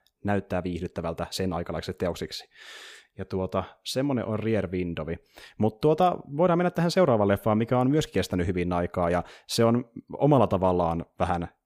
näyttää viihdyttävältä sen aikalaiset teoksiksi. Ja tuota, semmoinen on Rear mutta tuota, voidaan mennä tähän seuraavaan leffaan, mikä on myös kestänyt hyvin aikaa, ja se on omalla tavallaan vähän